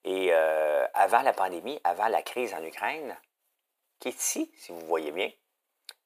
et euh, avant la pandémie avant la crise en Ukraine qui est ici si vous voyez bien